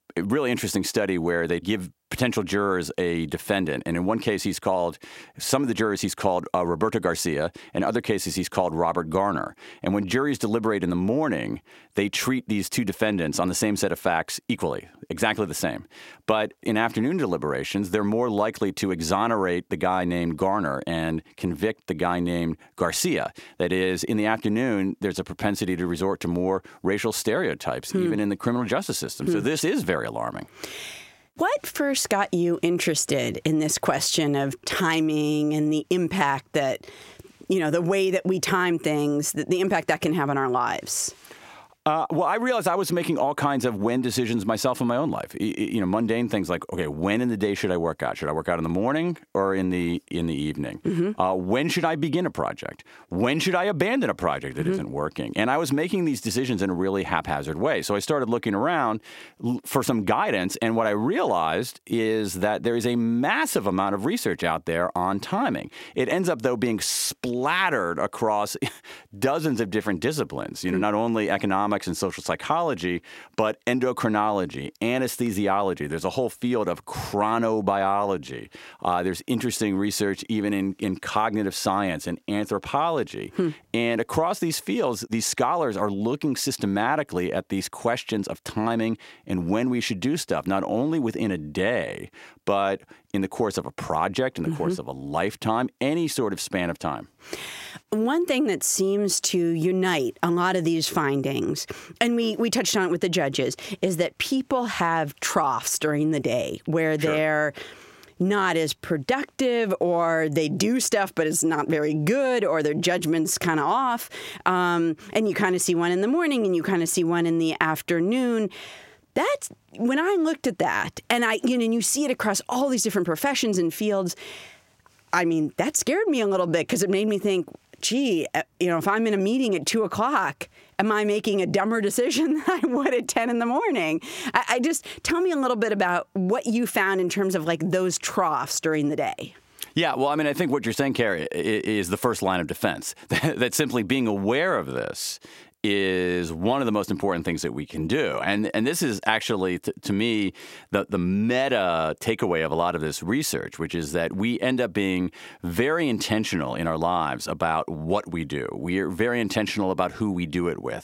really interesting study where they give potential jurors a defendant. And in one case, he's called, some of the jurors he's called uh, Roberto Garcia. In other cases, he's called Robert Garner. And when juries deliberate in the morning, they treat these two defendants on the same set of facts equally, exactly the same. But in afternoon deliberations, they're more likely to exonerate the guy named Garner and convict the guy named Garcia. That is, in the afternoon, there's a propensity to resort to more racial stereotypes, mm. even in the criminal justice system. So mm. this is very alarming. What first got you interested in this question of timing and the impact that, you know, the way that we time things, the impact that can have on our lives? Uh, well, I realized I was making all kinds of when decisions myself in my own life. You, you know, mundane things like, okay, when in the day should I work out? Should I work out in the morning or in the in the evening? Mm-hmm. Uh, when should I begin a project? When should I abandon a project that mm-hmm. isn't working? And I was making these decisions in a really haphazard way. So I started looking around for some guidance. And what I realized is that there is a massive amount of research out there on timing. It ends up though being splattered across. dozens of different disciplines you know not only economics and social psychology but endocrinology anesthesiology there's a whole field of chronobiology uh, there's interesting research even in, in cognitive science and anthropology hmm. and across these fields these scholars are looking systematically at these questions of timing and when we should do stuff not only within a day but in the course of a project in the mm-hmm. course of a lifetime any sort of span of time one thing that seems to unite a lot of these findings and we, we touched on it with the judges is that people have troughs during the day where sure. they're not as productive or they do stuff but it's not very good or their judgments kind of off um, and you kind of see one in the morning and you kind of see one in the afternoon that's when i looked at that and i you know and you see it across all these different professions and fields i mean that scared me a little bit because it made me think Gee, you know, if I'm in a meeting at two o'clock, am I making a dumber decision than I would at ten in the morning? I, I just tell me a little bit about what you found in terms of like those troughs during the day. Yeah, well, I mean, I think what you're saying, Carrie, is the first line of defense—that simply being aware of this. Is one of the most important things that we can do, and and this is actually t- to me the, the meta takeaway of a lot of this research, which is that we end up being very intentional in our lives about what we do. We are very intentional about who we do it